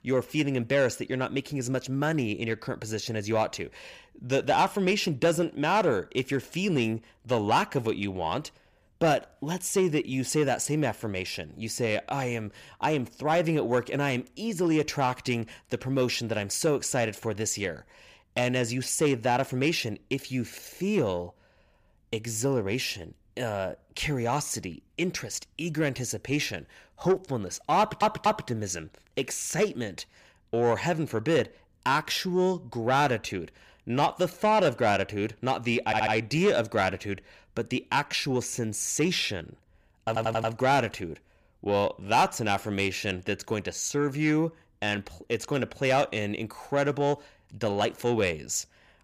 you're feeling embarrassed that you're not making as much money in your current position as you ought to, the, the affirmation doesn't matter if you're feeling the lack of what you want. But let's say that you say that same affirmation. you say I am I am thriving at work and I am easily attracting the promotion that I'm so excited for this year. And as you say that affirmation, if you feel exhilaration, uh, curiosity, interest, eager anticipation, hopefulness, optimism, excitement, or heaven forbid, actual gratitude, not the thought of gratitude, not the idea of gratitude but the actual sensation of gratitude well that's an affirmation that's going to serve you and it's going to play out in incredible delightful ways